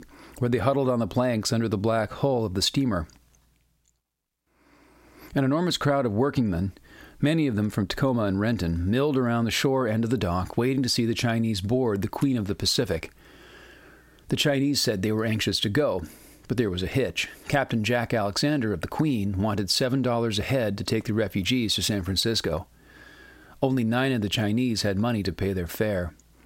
where they huddled on the planks under the black hull of the steamer. An enormous crowd of workingmen. Many of them from Tacoma and Renton milled around the shore end of the dock, waiting to see the Chinese board the Queen of the Pacific. The Chinese said they were anxious to go, but there was a hitch. Captain Jack Alexander of the Queen wanted $7 a head to take the refugees to San Francisco. Only nine of the Chinese had money to pay their fare.